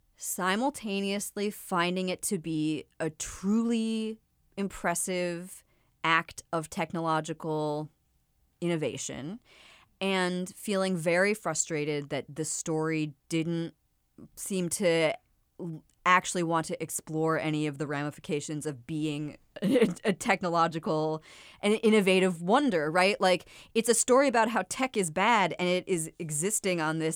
simultaneously finding it to be a truly impressive act of technological innovation and feeling very frustrated that the story didn't seem to actually want to explore any of the ramifications of being a, a technological and innovative wonder right like it's a story about how tech is bad and it is existing on